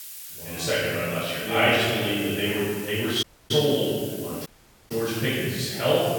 wow. in the second round last year. Yeah. I just believe that they were they were sold on George Pickens' health,